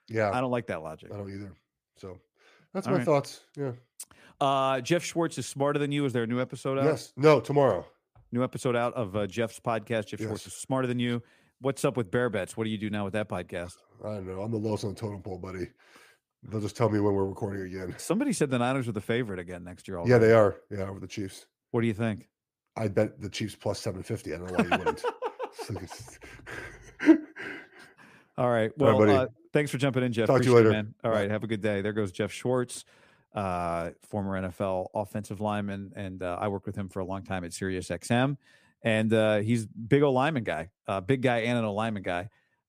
Yeah, I don't like that logic. I don't either. So. That's All my right. thoughts. Yeah. Uh, Jeff Schwartz is smarter than you. Is there a new episode yes. out? Yes. No, tomorrow. New episode out of uh, Jeff's podcast. Jeff yes. Schwartz is smarter than you. What's up with Bear Bets? What do you do now with that podcast? I don't know. I'm the lowest on the totem pole, buddy. They'll just tell me when we're recording again. Somebody said the Niners are the favorite again next year. Already. Yeah, they are. Yeah, over the Chiefs. What do you think? I bet the Chiefs plus 750. I don't know why you wouldn't. All right, Well. All right, buddy. Uh, Thanks for jumping in, Jeff. Talk appreciate to you him, later, man. All right, have a good day. There goes Jeff Schwartz, uh, former NFL offensive lineman, and uh, I worked with him for a long time at SiriusXM, and uh, he's big o lineman guy, uh, big guy and an O-lineman guy.